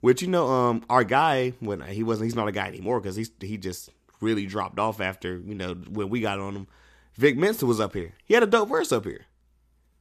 Which you know, um, our guy when he wasn't, he's not a guy anymore because he he just really dropped off after you know when we got on him. Vic Mensa was up here. He had a dope verse up here,